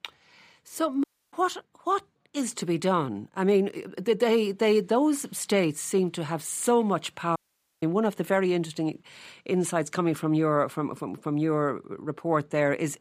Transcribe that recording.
So Mona, what what? Is to be done. I mean, they they those states seem to have so much power. mean, one of the very interesting insights coming from your from from, from your report there is